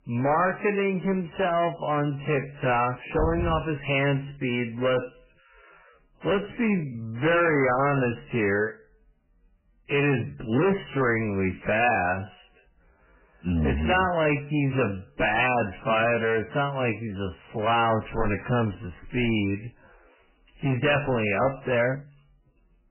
marketing himself on tiktok showing off his hand speed let let's be very honest here it is blisteringly fast mm-hmm. it's not like he's a bad fighter it's not like he's a slouch when it comes to speed he's definitely up there